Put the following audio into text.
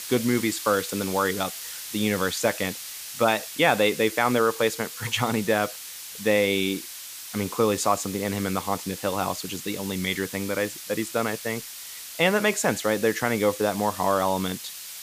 good movies first, and then worry about the universe second. But yeah, they they found their replacement for Johnny Depp. They, I mean, clearly saw something in him in The Haunting of Hill House, which is the only major thing that I that he's done, I think. And that makes sense, right? They're trying to go for that more horror element,